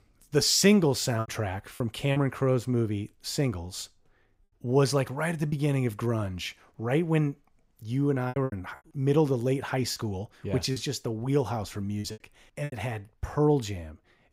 the single soundtrack from cameron crowe's movie singles was like right at the beginning of grunge right when you and i were in middle to late high school yeah. which is just the wheelhouse for music and it had pearl jam